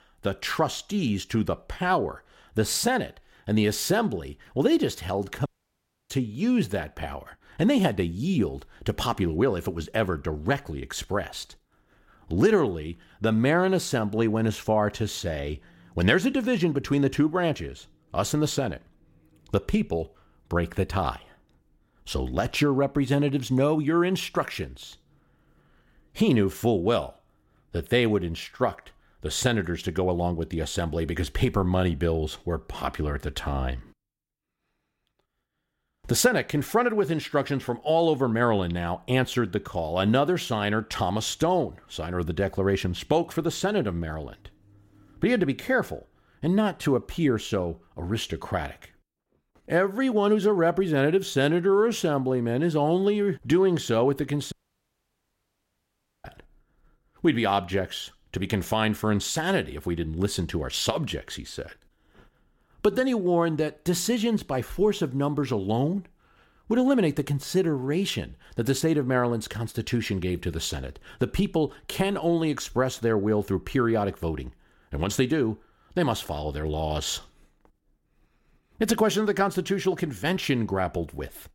the trustees to the power. The Senate and the assembly, well, they just held commissions to use that power, and they had to yield to popular will if it was ever directly expressed. Literally, the Marin Assembly went as far to say, when there's a division between the two branches, us and the Senate, the people break the tie. So let your representatives know your instructions. He knew full well that they would instruct the senators to go along with the Assembly because paper money bills were popular at the time the senate, confronted with instructions from all over maryland now, answered the call. another signer, thomas stone, signer of the declaration, spoke for the senate of maryland. but he had to be careful and not to appear so aristocratic. "everyone who's a representative, senator, or assemblyman is only doing so with the consent that. "we'd be objects to be confined for insanity if we didn't listen to our subjects," he said but then he warned that decisions by force of numbers alone would eliminate the consideration that the state of maryland's constitution gave to the senate: "the people can only express their will through periodic voting, and once they do, they must follow their laws." it's a question the constitutional convention grappled with: